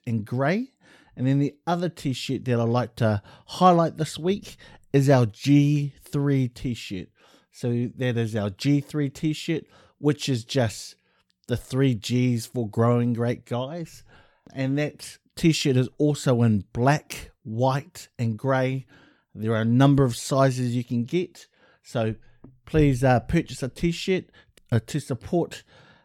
and gray. And then the other t-shirt that I like to highlight this week is our g three t-shirt. So that is our g three t-shirt, which is just the three G's for growing great guys. And that t-shirt is also in black, white, and gray there are a number of sizes you can get so please uh, purchase a t-shirt uh, to support